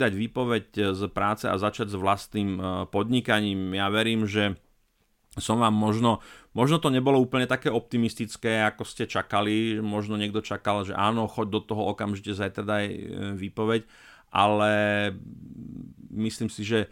výpoveď z práce a začať s vlastným podnikaním, ja verím, že som vám možno, možno to nebolo úplne také optimistické, ako ste čakali, možno niekto čakal, že áno, choď do toho okamžite, zajtra teda aj výpoveď, ale myslím si, že